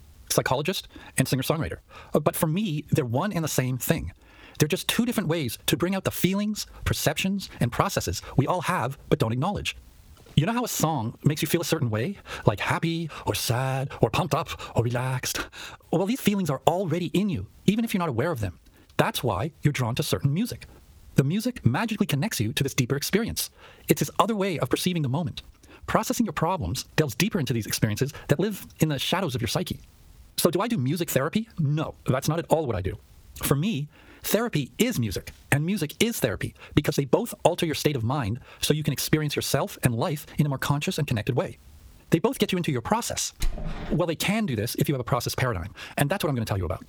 psychologist and singer songwriter. But for me, they're one and the same thing. They're just two different ways to bring out the feelings, perceptions, and processes we all have but don't acknowledge. You know how a song makes you feel a certain way, like happy? Or sad, or pumped up, or relaxed. Well, these feelings are already in you, even if you're not aware of them. That's why you're drawn to certain music. The music magically connects you to this deeper experience. It's this other way of perceiving the moment. Processing your problems delves deeper into these experiences that live in the shadows of your psyche. So do I do music therapy? No, that's not at all what I do. For me, therapy is music and music is therapy because they both alter your state of mind so you can experience yourself and life in a more conscious and connected way. They both get you into your process. Well, they can do this if you have a process paradigm. And that's what I'm going to tell you about.